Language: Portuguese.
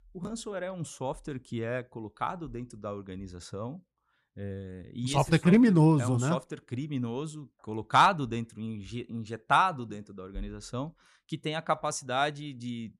O ransomware é. é um software que é colocado dentro da organização. É, e software, esse software criminoso, né? É um né? software criminoso colocado dentro, injetado dentro da organização, que tem a capacidade de